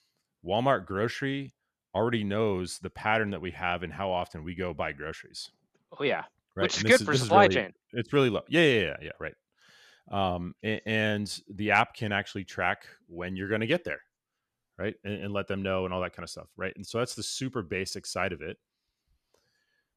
Walmart Grocery already knows the pattern that we have and how often we go buy groceries. Oh, yeah. Right? Which and is good is, for supply really, chain. It's really low. Yeah, yeah, yeah, yeah, right. Um, and, and the app can actually track when you're going to get there, right? And, and let them know and all that kind of stuff, right? And so that's the super basic side of it.